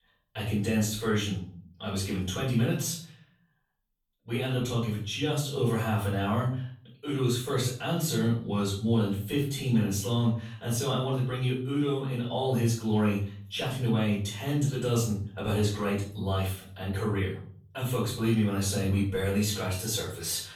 a condensed version i was given 20 minutes we ended up talking for just over half an hour udo's first answer was more than 15 minutes long and so i wanted to bring you udo in all his glory chatting away ten to the dozen about his great life and career and folks, believe me when I say we barely scratched the surface.